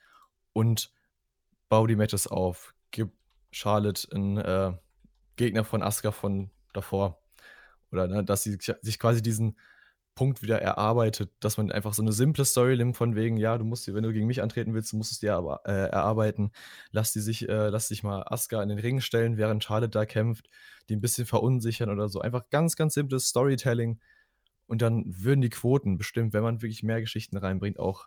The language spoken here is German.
und bau die Matches auf. Gib Charlotte einen äh, Gegner von Asuka von davor, oder ne, dass sie sich quasi diesen Punkt wieder erarbeitet, dass man einfach so eine simple Story nimmt von wegen, ja, du musst dir, wenn du gegen mich antreten willst, du musst es dir aber erarbeiten, lass, die sich, äh, lass dich mal Aska in den Ring stellen, während Charlotte da kämpft, die ein bisschen verunsichern oder so, einfach ganz, ganz simples Storytelling und dann würden die Quoten bestimmt, wenn man wirklich mehr Geschichten reinbringt, auch